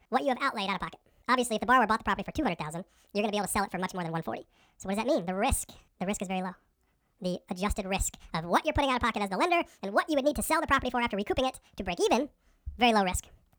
what you have outlaid out of pocket. Obviously, if the borrower bought the property for 200,000, you're going to be able to sell it for much more than 140. So, what does that mean? The risk. The risk is very low. The adjusted risk of what you're putting out of pocket as the lender and what you would need to sell the property for after recouping it to break even, very low risk.